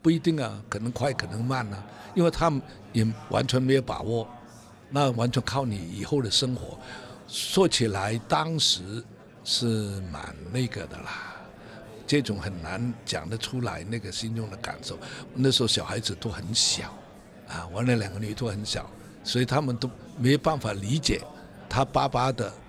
不一定啊，可能快，可能慢呢、啊，因为他们也完全没有把握，那完全靠你以后的生活。说起来，当时是蛮那个的啦，这种很难讲得出来那个心中的感受。那时候小孩子都很小啊，我那两个女都很小，所以他们都没办法理解他爸爸的。